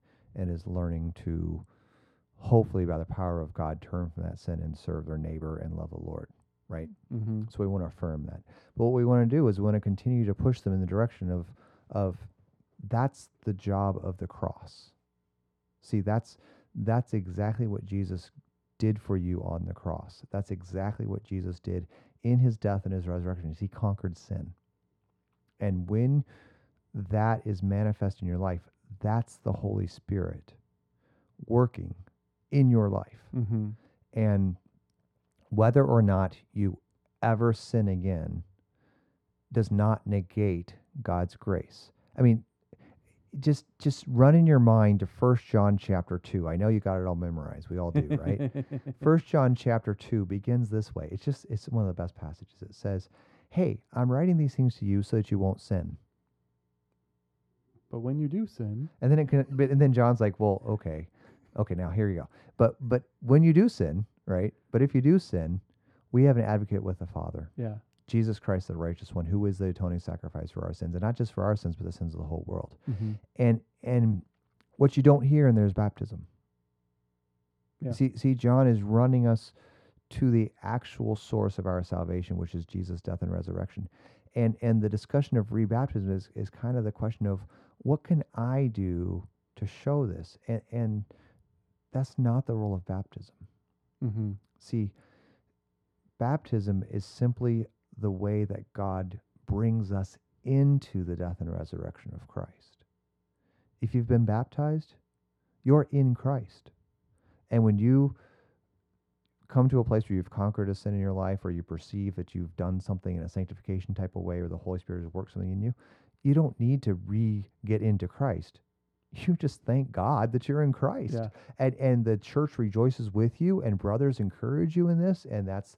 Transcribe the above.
and is learning to hopefully by the power of god turn from that sin and serve their neighbor and love the lord right mm-hmm. so we want to affirm that but what we want to do is we want to continue to push them in the direction of of that's the job of the cross see that's that's exactly what jesus did for you on the cross. That's exactly what Jesus did in his death and his resurrection, is he conquered sin. And when that is manifest in your life, that's the Holy Spirit working in your life. Mm-hmm. And whether or not you ever sin again does not negate God's grace. I mean, just just run in your mind to First John chapter 2. I know you got it all memorized. We all do, right? First John chapter 2 begins this way. It's just it's one of the best passages. It says, "Hey, I'm writing these things to you so that you won't sin." But when you do sin, and then it can, and then John's like, "Well, okay. Okay, now here you go. But but when you do sin, right? But if you do sin, we have an advocate with the Father." Yeah. Jesus Christ the righteous one, who is the atoning sacrifice for our sins, and not just for our sins, but the sins of the whole world. Mm-hmm. And and what you don't hear, and there's baptism. Yeah. See, see, John is running us to the actual source of our salvation, which is Jesus' death and resurrection. And and the discussion of rebaptism is, is kind of the question of what can I do to show this? and, and that's not the role of baptism. Mm-hmm. See, baptism is simply the way that God brings us into the death and resurrection of Christ. If you've been baptized, you're in Christ. And when you come to a place where you've conquered a sin in your life, or you perceive that you've done something in a sanctification type of way, or the Holy Spirit has worked something in you, you don't need to re get into Christ. You just thank God that you're in Christ. Yeah. And and the church rejoices with you and brothers encourage you in this. And that's